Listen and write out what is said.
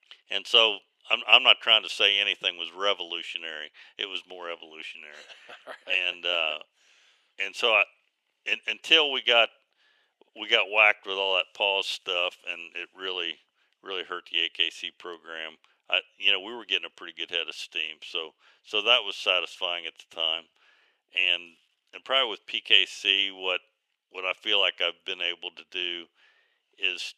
And so I'm. I'm not trying to say anything was revolutionary. It was more evolutionary. right. And uh, and so I, and, until we got we got whacked with all that pause stuff, and it really really hurt the AKC program. I, you know we were getting a pretty good head of steam. So so that was satisfying at the time. And and probably with PKC, what what I feel like I've been able to do is